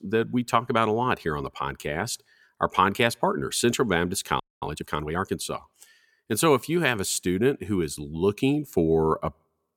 that we talk about a lot here on the podcast, our podcast partner, Central Baptist College of Conway, Arkansas. And so, if you have a student who is looking for a,